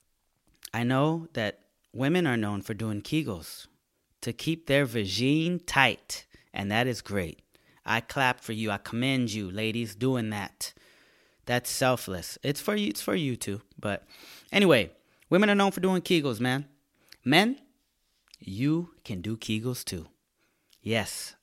I know that women are known for doing kegels to keep their vagine tight. And that is great. I clap for you. I commend you, ladies, doing that. That's selfless. It's for you, it's for you too. But anyway, women are known for doing kegels, man. Men, you can do kegels too. Yes,